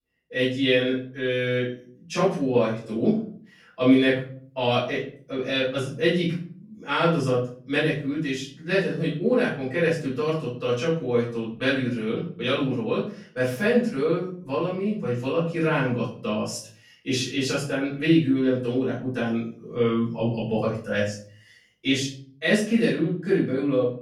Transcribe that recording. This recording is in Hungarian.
egy ilyen ö, csapóajtó, aminek a, az egyik áldozat menekült, és lehet, hogy órákon keresztül tartotta a csapóajtót belülről, vagy alulról, mert fentről valami, vagy valaki rángatta azt, és, és aztán végül, nem tudom, órák után ö, abba hagyta ezt. És ez kiderül, körülbelül a,